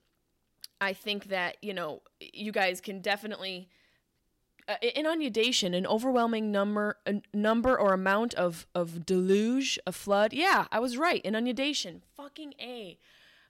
I think that you know you guys can definitely uh, in onudation, an overwhelming number, uh, number or amount of of deluge, a flood. yeah, I was right. in onudation. fucking A,